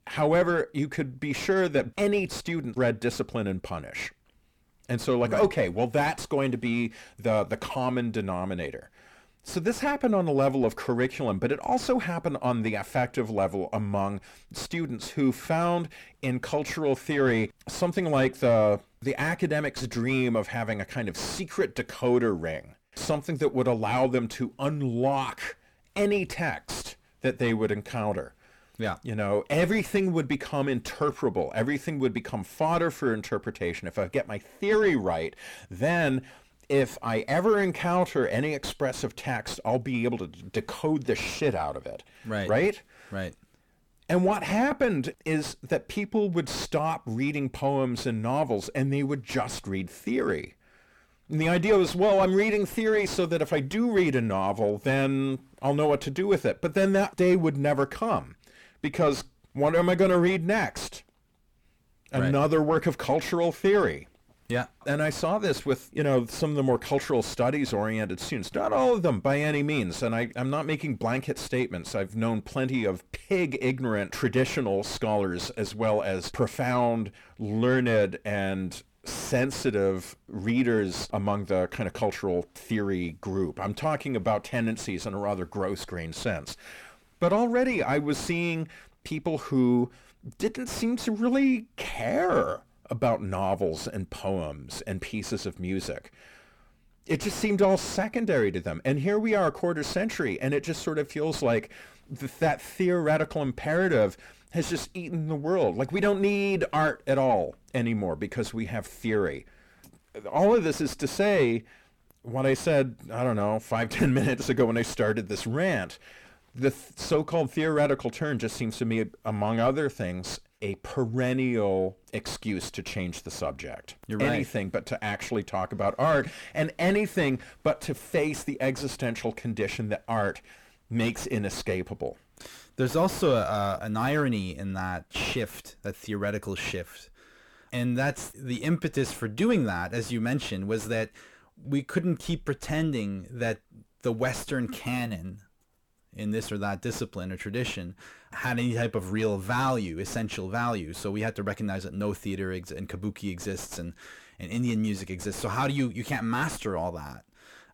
However, you could be sure that any student read discipline and punish. And so, like, right. okay, well, that's going to be the the common denominator. So this happened on the level of curriculum, but it also happened on the affective level among students who found in cultural theory something like the the academics dream of having a kind of secret decoder ring, something that would allow them to unlock any text that they would encounter. Yeah. You know, everything would become interpretable. Everything would become fodder for interpretation. If I get my theory right, then if I ever encounter any expressive text, I'll be able to d- decode the shit out of it. Right. Right. Right. And what happened is that people would stop reading poems and novels and they would just read theory. And the idea was well, I'm reading theory so that if I do read a novel, then I'll know what to do with it. But then that day would never come because what am i going to read next right. another work of cultural theory yeah and i saw this with you know some of the more cultural studies oriented students not all of them by any means and I, i'm not making blanket statements i've known plenty of pig ignorant traditional scholars as well as profound learned and sensitive readers among the kind of cultural theory group i'm talking about tendencies in a rather gross grain sense but already i was seeing people who didn't seem to really care about novels and poems and pieces of music. it just seemed all secondary to them. and here we are a quarter century, and it just sort of feels like th- that theoretical imperative has just eaten the world. like we don't need art at all anymore because we have theory. all of this is to say what i said, i don't know, five, ten minutes ago when i started this rant. The so called theoretical turn just seems to me, among other things, a perennial excuse to change the subject. Anything but to actually talk about art and anything but to face the existential condition that art makes inescapable. There's also an irony in that shift, that theoretical shift. And that's the impetus for doing that, as you mentioned, was that we couldn't keep pretending that the Western canon. In this or that discipline or tradition, had any type of real value, essential value. So we had to recognize that no theater ex- and Kabuki exists, and and Indian music exists. So how do you you can't master all that?